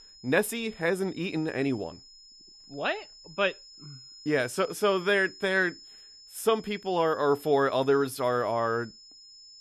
Nessie hasn't eaten anyone. What? But Yeah, so so they're they're some people are, are for others are, are